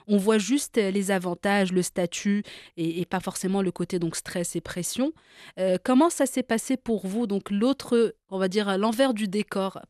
On voit juste les avantages, le statut, et, et pas forcément le côté donc, stress et pression. Euh, comment ça s'est passé pour vous Donc l'autre, on va dire à l'envers du décor,